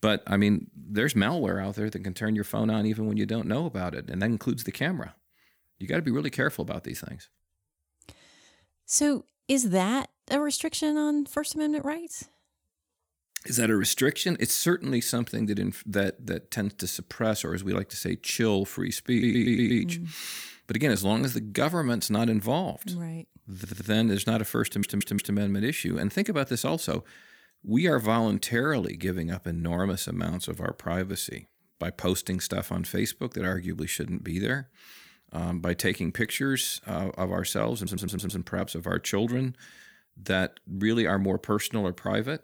But I mean, there's malware out there that can turn your phone on even when you don't know about it. And that includes the camera. You got to be really careful about these things. So, is that a restriction on First Amendment rights? Is that a restriction? It's certainly something that inf- that that tends to suppress, or as we like to say, chill free speech. Mm. But again, as long as the government's not involved, right. then there's not a First Amendment issue. And think about this: also, we are voluntarily giving up enormous amounts of our privacy by posting stuff on Facebook that arguably shouldn't be there, um, by taking pictures uh, of ourselves and perhaps of our children. That really are more personal or private.